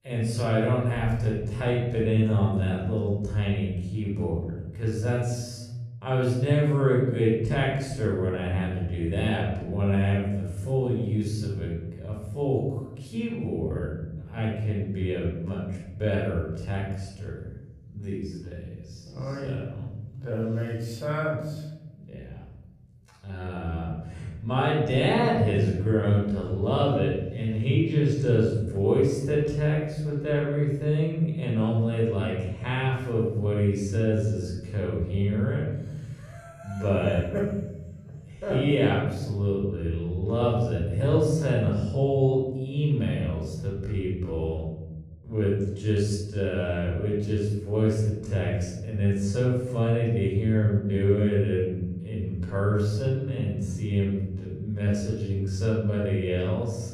and yeah. so I don't have to type it in on that little tiny keyboard. Because that's—I was never a good texter when I had to do that. But when I have the full use of a, a full keyboard, I can be a much better texter these days. Oh, so yeah. that makes sense. Yeah, uh, my dad has grown to love it, and he just does voice to text with everything, and only like half of what he says is coherent. But he absolutely loves it. He'll send whole emails to people. With just, uh, with just voice to text. And it's so funny to hear him do it in, in person and see him messaging somebody else